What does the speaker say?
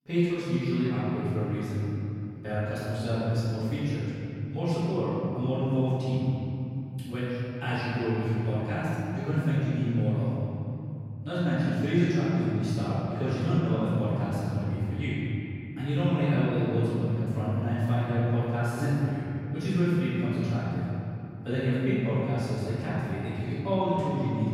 paid hosts usually are paid for a reason better customer service, more features, more support, a more involved team, which as you grow with your podcast, you're going to find you need more of. Now, as I mentioned, free is attractive when you start because you don't know if podcasting is going to be for you. And you don't want to outlay loads of money up front and then find out podcast isn't for you, which is where free becomes attractive. But then you have paid podcast hosts like Captivate that give you all the tools you need